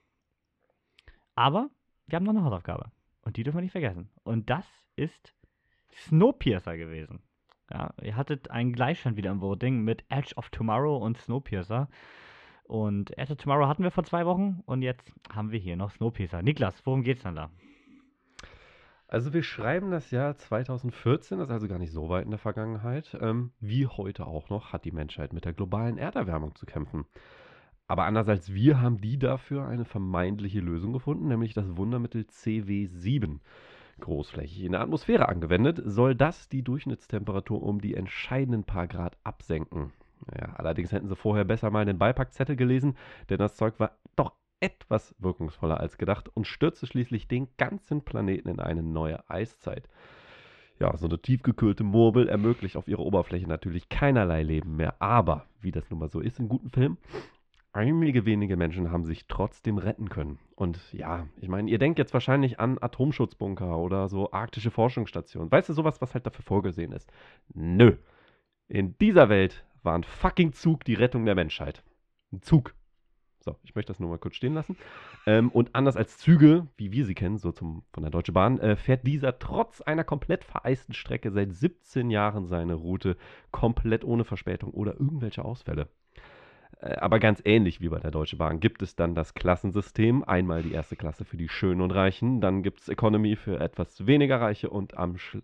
Aber wir haben noch eine Hausaufgabe. Und die dürfen wir nicht vergessen. Und das ist Snowpiercer gewesen. Ja? Ihr hattet einen Gleichstand wieder im Voting mit Edge of Tomorrow und Snowpiercer. Und erste Tomorrow hatten wir vor zwei Wochen und jetzt haben wir hier noch Snowpiercer. Niklas, worum geht's dann da? Also wir schreiben das Jahr 2014. Das ist also gar nicht so weit in der Vergangenheit ähm, wie heute auch noch hat die Menschheit mit der globalen Erderwärmung zu kämpfen. Aber anders als wir haben die dafür eine vermeintliche Lösung gefunden, nämlich das Wundermittel CW7 großflächig in der Atmosphäre angewendet. Soll das die Durchschnittstemperatur um die entscheidenden paar Grad absenken? Ja, allerdings hätten sie vorher besser mal den Beipackzettel gelesen, denn das Zeug war doch etwas wirkungsvoller als gedacht und stürzte schließlich den ganzen Planeten in eine neue Eiszeit. Ja, so eine tiefgekühlte Murbel ermöglicht auf ihrer Oberfläche natürlich keinerlei Leben mehr, aber wie das nun mal so ist in guten Filmen, einige wenige Menschen haben sich trotzdem retten können. Und ja, ich meine, ihr denkt jetzt wahrscheinlich an Atomschutzbunker oder so arktische Forschungsstationen. Weißt du, sowas, was halt dafür vorgesehen ist? Nö. In dieser Welt. War ein fucking Zug, die Rettung der Menschheit. Ein Zug. So, ich möchte das nur mal kurz stehen lassen. Ähm, und anders als Züge, wie wir sie kennen, so zum, von der Deutsche Bahn, äh, fährt dieser trotz einer komplett vereisten Strecke seit 17 Jahren seine Route komplett ohne Verspätung oder irgendwelche Ausfälle. Äh, aber ganz ähnlich wie bei der Deutsche Bahn gibt es dann das Klassensystem: einmal die erste Klasse für die Schönen und Reichen, dann gibt es Economy für etwas weniger Reiche und am